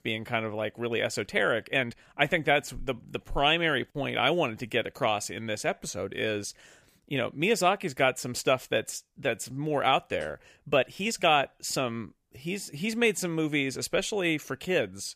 being kind of like really esoteric and i think that's the, the primary point i wanted to get across in this episode is you know miyazaki's got some stuff that's that's more out there but he's got some he's he's made some movies especially for kids